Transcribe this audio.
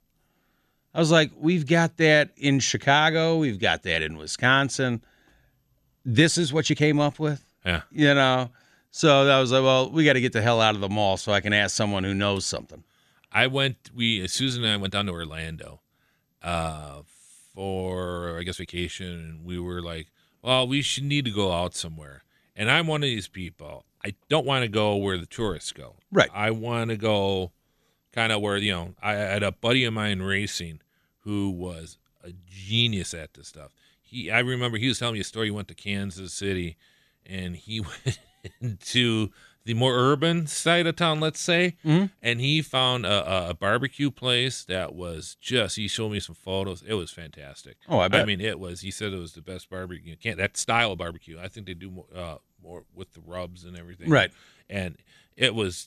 I was like, "We've got that in Chicago, we've got that in Wisconsin. This is what you came up with?" Yeah. You know, so that was like, well, we got to get the hell out of the mall, so I can ask someone who knows something. I went, we Susan and I went down to Orlando uh, for, I guess, vacation. and We were like, well, we should need to go out somewhere. And I'm one of these people. I don't want to go where the tourists go. Right. I want to go, kind of where you know, I had a buddy of mine racing, who was a genius at this stuff. He, I remember, he was telling me a story. He went to Kansas City and he went into the more urban side of town let's say mm-hmm. and he found a, a, a barbecue place that was just he showed me some photos it was fantastic oh i bet i mean it was he said it was the best barbecue you can that style of barbecue i think they do more, uh, more with the rubs and everything right and it was